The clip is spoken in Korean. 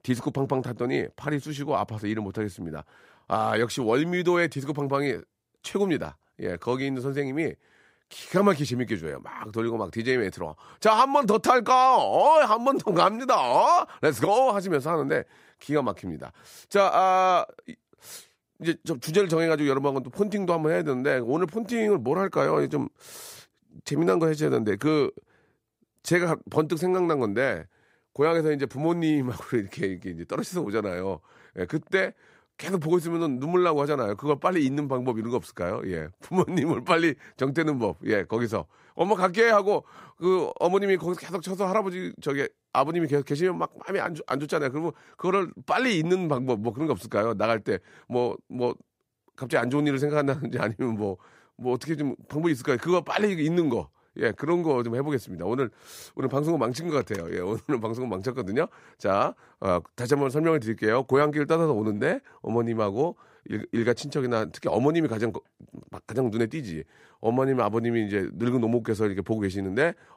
디스코팡팡 탔더니 팔이 쑤시고 아파서 일을 못하겠습니다. 아, 역시 월미도의 디스코팡팡이 최고입니다. 예, 거기 있는 선생님이 기가 막히게 재밌게 줘요. 막 돌리고 막 DJ 메트로. 자, 한번더 탈까? 어, 한번더 갑니다. 어, 렛츠고! 하시면서 하는데 기가 막힙니다. 자, 아, 이제, 저, 주제를 정해가지고, 여러분, 또, 폰팅도 한번 해야 되는데, 오늘 폰팅을 뭘 할까요? 좀, 재미난 거 해줘야 되는데, 그, 제가 번뜩 생각난 건데, 고향에서 이제 부모님하고 이렇게, 이렇게, 이제 떨어져서 오잖아요. 예, 그때, 계속 보고 있으면 눈물 나고 하잖아요. 그걸 빨리 잊는 방법, 이런 거 없을까요? 예, 부모님을 빨리 정태는 법. 예, 거기서, 엄마 갈게! 하고, 그, 어머님이 거기서 계속 쳐서 할아버지, 저게 아버님이 계시면 막 마음이 안, 좋, 안 좋잖아요. 그러면 그거를 빨리 잊는 방법, 뭐 그런 거 없을까요? 나갈 때, 뭐, 뭐, 갑자기 안 좋은 일을 생각한다든지 아니면 뭐, 뭐 어떻게 좀 방법이 있을까요? 그거 빨리 잊는 거. 예, 그런 거좀 해보겠습니다. 오늘, 오늘 방송은 망친 것 같아요. 예, 오늘 방송은 망쳤거든요. 자, 어, 다시 한번 설명을 드릴게요. 고향길을 떠나서 오는데, 어머님하고, 일, 일가 친척이나 특히 어머님이 가장 막 가장 눈에 띄지 어머님 아버님이 이제 늙은 노모께서 이렇게 보고 계시는데